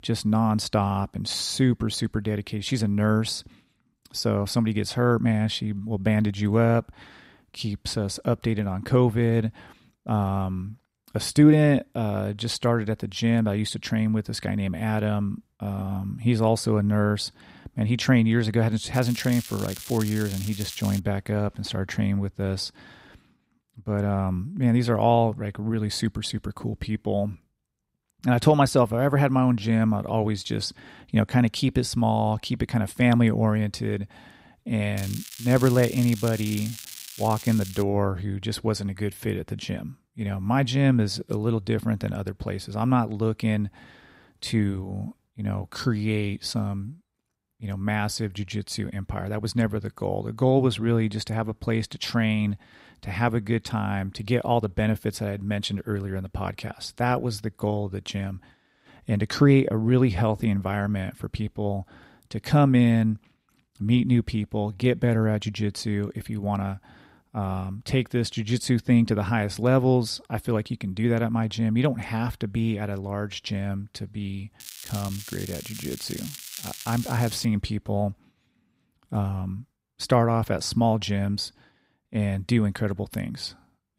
just nonstop and super, super dedicated. She's a nurse, so if somebody gets hurt, man, she will bandage you up. Keeps us updated on COVID. Um, a student uh, just started at the gym. I used to train with this guy named Adam. Um, he's also a nurse, and he trained years ago. Hasn- hasn't trained for like four years, and he just joined back up and started training with us but um, man these are all like really super super cool people and i told myself if i ever had my own gym i'd always just you know kind of keep it small keep it kind of family oriented and never let anybody walk in the door who just wasn't a good fit at the gym you know my gym is a little different than other places i'm not looking to you know create some you know massive jiu jitsu empire that was never the goal the goal was really just to have a place to train to have a good time to get all the benefits that i had mentioned earlier in the podcast that was the goal of the gym and to create a really healthy environment for people to come in meet new people get better at jiu if you want to um, take this jiu-jitsu thing to the highest levels i feel like you can do that at my gym you don't have to be at a large gym to become great at jiu-jitsu i, I have seen people um, start off at small gyms and do incredible things.